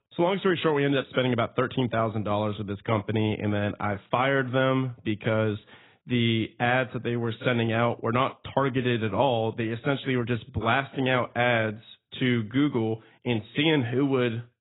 So, long story short, we ended up spending about $13,000 with this company. And then I fired them because the ads that they were sending out were not targeted at all. They essentially were just blasting out ads to Google and seeing who would